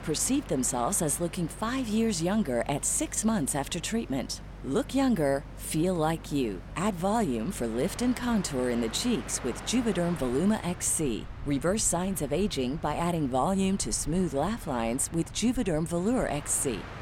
perceived themselves as looking 5 years younger at 6 months after treatment. Look younger, feel like you. Add volume for lift and contour in the cheeks with Juvederm Voluma XC. Reverse signs of aging by adding volume to smooth laugh lines with Juvederm Volure XC.